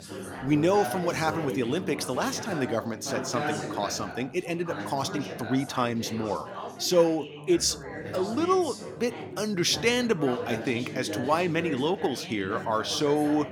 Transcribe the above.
we know from what happened with the olympics the last time the government said something would cost something it ended up costing 3 times more so it's a little bit understandable i think as to why many locals here are so